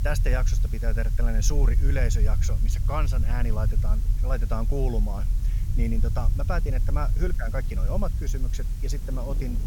tästä jaksosta pitää tehdä tällainen suuri yleisöjakso, missä kansan ääni laitetaan, laitetaan kuulumaan. Niin, niin tota, mä päätin, että mä hylkään kaikki nuo omat kysymykset ja sitten mä otin